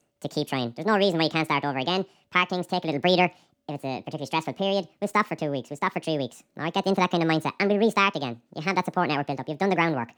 to keep trying. There's no reason why you can't start over again. Park things, take a little breather. If it's a particularly stressful period, we'll stop for two weeks, we'll stop for three weeks. All right. Get into that kind of mindset and we'll restart again. You have that support network built up. You've done the groundwork.